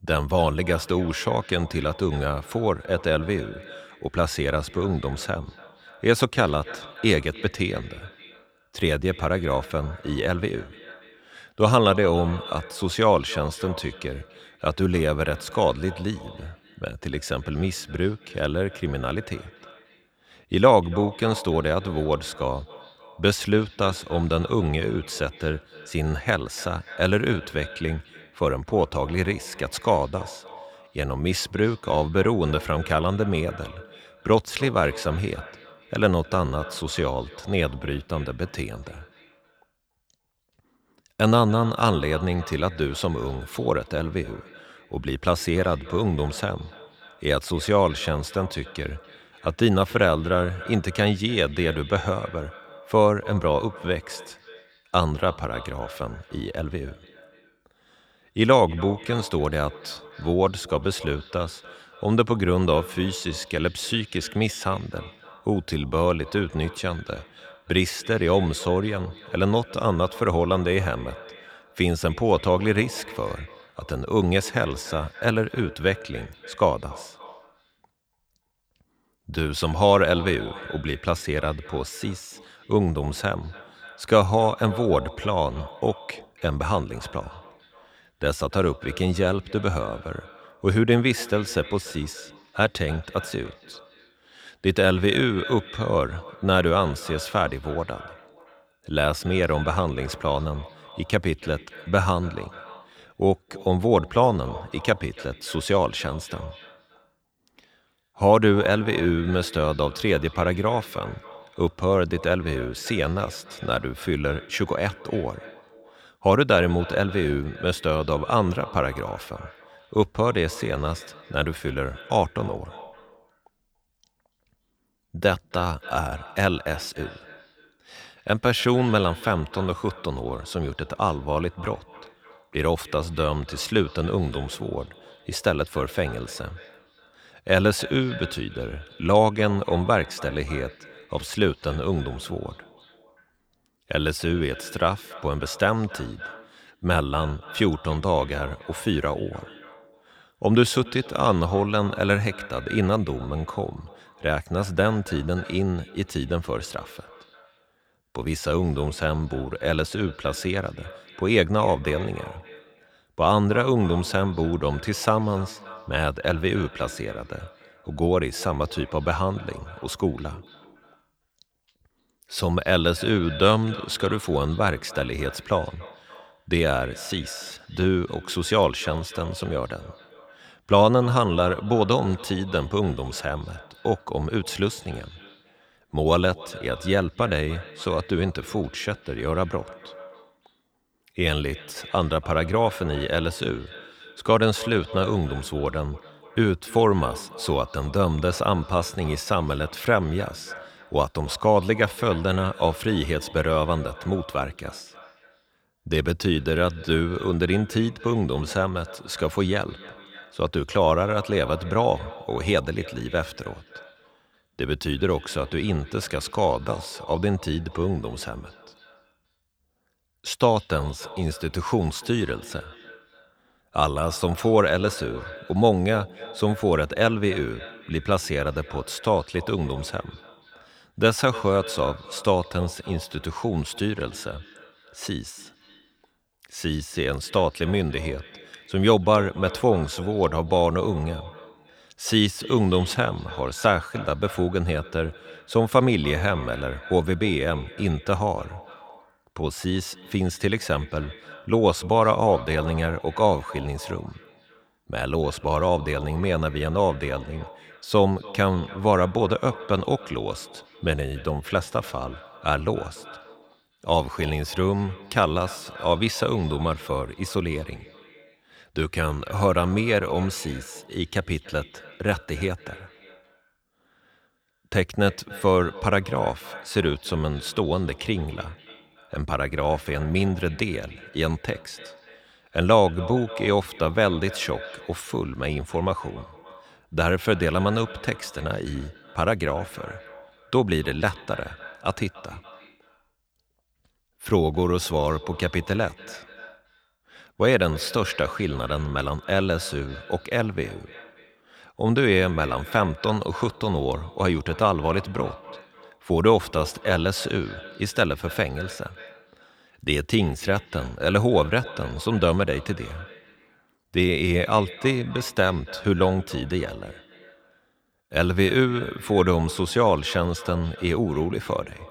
Den vanligaste orsaken till att unga får ett LVU och placeras på ungdomshem är så kallat eget beteende, tredje paragrafen i LVU. Då handlar det om att socialtjänsten tycker att du lever ett skadligt liv med till exempel missbruk eller kriminalitet. I lagboken står det att vård ska beslutas om den unge utsätter sin hälsa eller utveckling för en påtaglig risk att skadas genom missbruk av beroendeframkallande medel, brottslig verksamhet eller något annat socialt nedbrytande beteende. En annan anledning till att du som ung får ett LVU och blir placerad på ungdomshem är att socialtjänsten tycker att dina föräldrar inte kan ge det du behöver för en bra uppväxt, andra paragrafen i LVU. I lagboken står det att vård ska beslutas om det på grund av fysisk eller psykisk misshandel, otillbörligt utnyttjande, brister i omsorgen eller något annat förhållande i hemmet finns en påtaglig risk för att en unges hälsa eller utveckling skadas. Du som har LVU och blir placerad på Sis ungdomshem ska ha en vårdplan och en behandlingsplan. Dessa tar upp vilken hjälp du behöver och hur din vistelse på Sis är tänkt att se ut. Ditt LVU upphör när du anses färdigvårdad. Läs mer om behandlingsplanen i kapitlet Behandling och om vårdplanen i kapitlet Socialtjänsten. Har du LVU med stöd av tredje paragrafen upphör ditt LVU senast när du fyller 21 år. Har du däremot LVU med stöd av andra paragrafen upphör det senast när du fyller 18 år. Detta är LSU. En person mellan 15 och 17 år som gjort ett allvarligt brott blir oftast dömd till sluten ungdomsvård istället för fängelse. LSU betyder lagen om verkställighet av sluten ungdomsvård. LSU är ett straff på en bestämd tid, mellan 14 dagar och 4 år. Om du suttit anhållen eller häktad innan domen kom räknas den tiden in i tiden för straffet. På vissa ungdomshem bor LSU-placerade på egna avdelningar. På andra ungdomshem bor de tillsammans med LVU-placerade och går i samma typ av behandling och skola. Som LSU-dömd ska du få en verkställighetsplan. Det är Sis, du och socialtjänsten som gör den. Planen handlar både om tiden på ungdomshemmet och om utslussningen. Målet är att hjälpa dig så att du inte fortsätter göra brott. Enligt andra paragrafen i LSU ska den slutna ungdomsvården utformas så att den dömdes anpassning i samhället främjas och att de skadliga följderna av frihetsberövandet motverkas. Det betyder att du under din tid på ungdomshemmet ska få hjälp så att du klarar att leva ett bra och hederligt liv efteråt. Det betyder också att du inte ska skadas av din tid på ungdomshemmet. Statens institutionsstyrelse. Alla som får LSU och många som får ett LVU blir placerade på ett statligt ungdomshem. Dessa sköts av Statens institutionsstyrelse, SIS. SIS är en statlig myndighet som jobbar med tvångsvård av barn och unga SIS ungdomshem har särskilda befogenheter som familjehem eller HVBM inte har. På SIS finns till exempel låsbara avdelningar och avskiljningsrum. Med låsbar avdelning menar vi en avdelning som kan vara både öppen och låst, men i de flesta fall är låst. Avskiljningsrum kallas av vissa ungdomar för isolering. Du kan höra mer om SIS i kapitlet Rättigheter. Tecknet för paragraf ser ut som en stående kringla. En paragraf är en mindre del i en text. En lagbok är ofta väldigt tjock och full med information. Därför delar man upp texterna i paragrafer. Då blir det lättare att hitta. Frågor och svar på kapitel 1 vad är den största skillnaden mellan LSU och LVU? Om du är mellan 15 och 17 år och har gjort ett allvarligt brott får du oftast LSU istället för fängelse. Det är tingsrätten eller hovrätten som dömer dig till det. Det är alltid bestämt hur lång tid det gäller. LVU får du om socialtjänsten är orolig för dig.